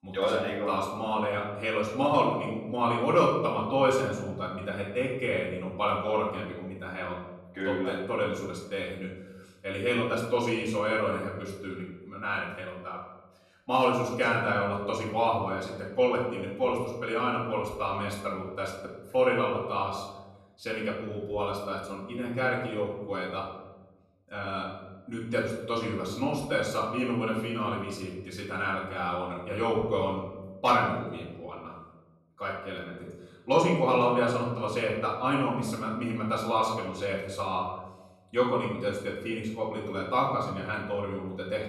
mutta Joo, ja sitten taas on. maaleja. Heillä olisi maho, niin kuin maali odottama toiseen suuntaan, että mitä he tekevät, niin on paljon korkeampi kuin mitä he on totte, todellisuudessa tehnyt. Eli heillä on tässä tosi iso ero, ja he pystyvät niin näen, että heillä on tämä mahdollisuus kääntää ja olla tosi vahvoja. Ja sitten kollektiivinen puolustuspeli aina puolustaa mestaruutta. Ja sitten Floridalla taas se, mikä puhuu puolesta, että se on itse kärkijoukkueita ää, nyt tietysti tosi hyvässä nosteessa, viime vuoden finaalivisiitti, sitä nälkää on ja joukko on parempi kuin viime vuonna, kaikki elementit. Losin kohdalla on vielä sanottava se, että ainoa missä mä, mihin mä tässä lasken on se, että he saa, joko niin kuin tietysti, että Phoenix Kopli tulee takaisin ja hän torjuu, mutta et